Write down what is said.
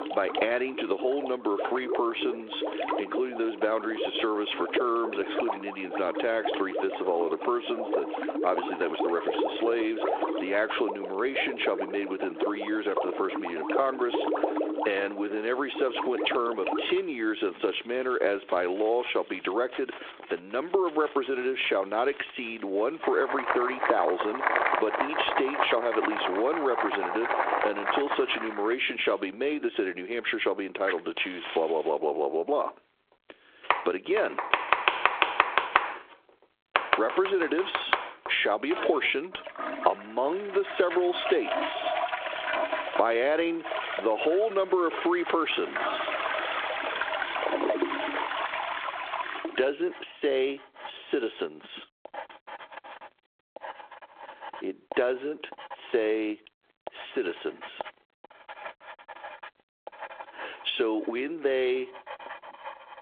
by adding to the whole number of free persons, including those boundaries to service for terms, excluding Indians not taxed, three fifths of all other persons that. Obviously, that was the reference to slaves. The actual enumeration shall be made within three years after the first meeting of Congress, and within every subsequent term of ten years, in such manner as by law shall be directed. The number of representatives shall not exceed one for every thirty thousand, but each state shall have at least one representative. And until such enumeration shall be made, the state of New Hampshire shall be entitled to choose. Blah blah blah blah blah blah blah. But again, representatives shall be apportioned among the several states by adding the whole number of free persons doesn't say citizens it doesn't say citizens so when they